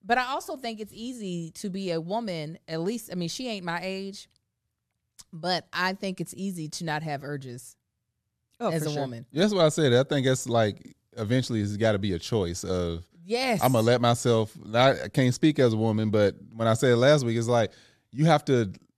but I also think it's easy to be a woman. At least, I mean, she ain't my age, but I think it's easy to not have urges oh, as a sure. woman. That's what I said. I think it's like eventually it's got to be a choice of yes. I'm gonna let myself. I can't speak as a woman, but when I said last week, it's like you have to